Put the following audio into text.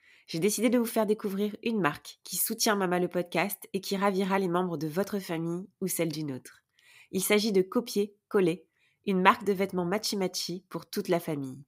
J'ai décidé de vous faire découvrir une marque qui soutient Mama le podcast et qui ravira les membres de votre famille ou celle d'une autre. Il s'agit de copier, coller une marque de vêtements matchy-matchy pour toute la famille.